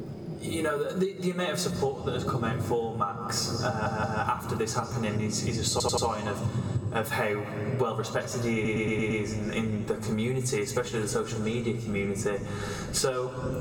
you know, the the amount of support that has come out for Max uh, after this happening is, is a sign of of how well respected he is in in the community, especially the social media community. So